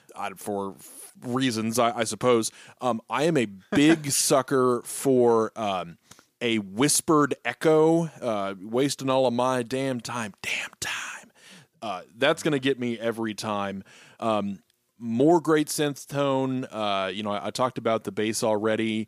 uh for f- reasons I, I suppose um i am a big sucker for um a whispered echo, uh, wasting all of my damn time. Damn time. Uh, that's going to get me every time. Um, more great synth tone. Uh, you know, I, I talked about the bass already.